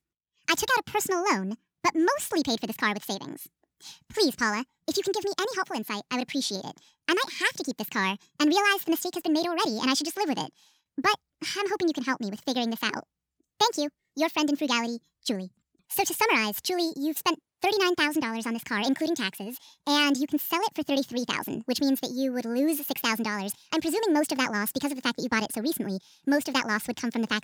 i took out a personal loan but mostly paid for this car with savings. please paula if you can give me any helpful insight i would appreciate it i might have to keep this car and realize the mistake has been made already and i should just live with it but i'm hoping you can help me with figuring this out thank you your friend in frugality julie. So to summarize, Julie, you've spent $39,000 on this car including taxes and you can sell it for 33,000, which means that you would lose $6,000. I'm presuming most of that loss because of the fact that you bought it so recently, most of that loss would come from the